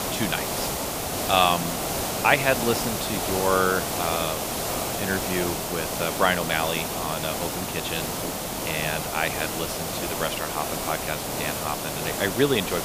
two nights um I had listened to your uh, uh, interview with uh, Brian O'Malley on uh, open kitchen and I had listened to the restaurant Hoppin' podcast with Dan Hopin and I, I really